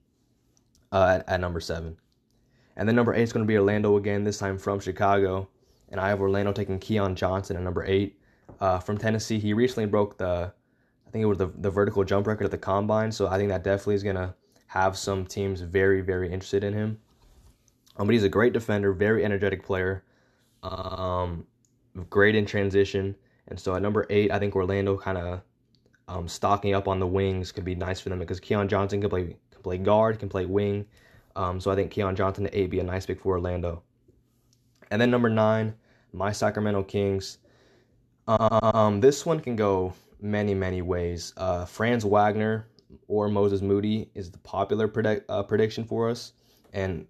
Uh, at, at number seven. And then number eight is going to be Orlando again, this time from Chicago, and I have Orlando taking Keon Johnson at number eight uh, from Tennessee. He recently broke the, I think it was the, the vertical jump record at the combine, so I think that definitely is going to have some teams very, very interested in him. Um, but he's a great defender, very energetic player, um, great in transition, and so at number eight, I think Orlando kind of um, stocking up on the wings could be nice for them because Keon Johnson can play can play guard, can play wing. Um, so I think Keon Johnson to A, be a nice pick for Orlando. And then number nine, my Sacramento Kings. Um, this one can go many, many ways. Uh, Franz Wagner or Moses Moody is the popular predict, uh, prediction for us. And